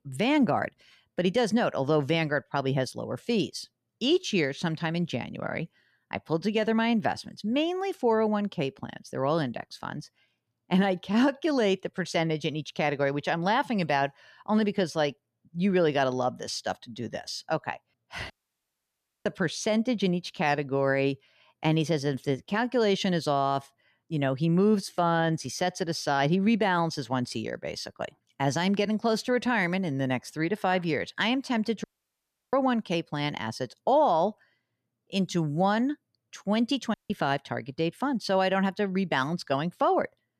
Vanguard. But he does note, although Vanguard probably has lower fees, each year sometime in January, I pulled together my investments, mainly 401k plans. They're all index funds. And I calculate the percentage in each category, which I'm laughing about only because, like, you really gotta love this stuff to do this. Okay. the percentage in each category. And he says, if the calculation is off, you know, he moves funds, he sets it aside, he rebalances once a year, basically. As I'm getting close to retirement in the next three to five years, I am tempted to 401k plan assets all into one 2025 target date fund so I don't have to rebalance going forward.